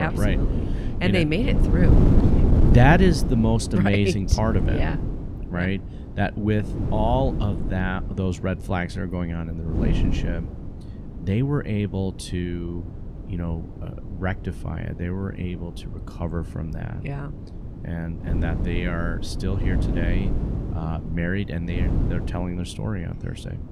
right. and you they know, made it through. That is the most amazing right. part of it. Yeah, right. Yeah. That with all of that, those red flags that are going on in the relationship, they were able to, you know, uh, rectify it. They were able to recover from that. Yeah, and and that they are still here today. Uh, married and they they're telling their story on Thursday